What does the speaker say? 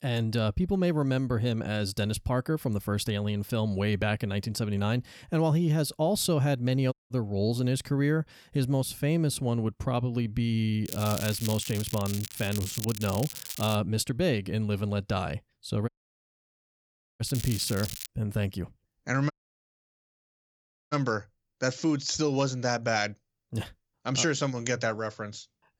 And uh, people may remember him as Dennis Parker from the first Alien film way back in 1979. And while he has also had many other roles in his career, his most famous one would probably be, uh, as most James Bond fans would know, uh, Mr. Big in Live and Let Die. So rest in peace, sir, and thank you. And remember, that food still wasn't that bad. I'm uh- sure someone will get that reference.